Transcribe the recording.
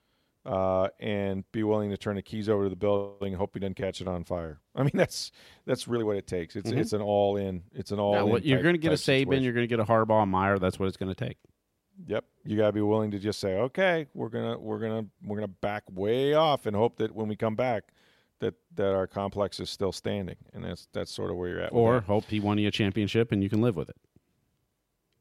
Uh, and be willing to turn the keys over to the building, and hope he doesn't catch it on fire. I mean, that's that's really what it takes. It's, mm-hmm. it's an all in. It's an all. Now, in you're going to get a Saban, you're going to get a hardball Meyer. That's what it's going to take. Yep, you got to be willing to just say, okay, we're gonna, we're gonna we're gonna back way off and hope that when we come back, that that our complex is still standing, and that's that's sort of where you're at. Or hope he won you a championship, and you can live with it.